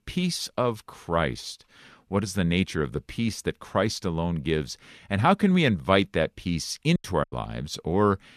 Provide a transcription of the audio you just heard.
peace of Christ. What is the nature of the peace that Christ alone gives? And how can we invite that peace into our lives or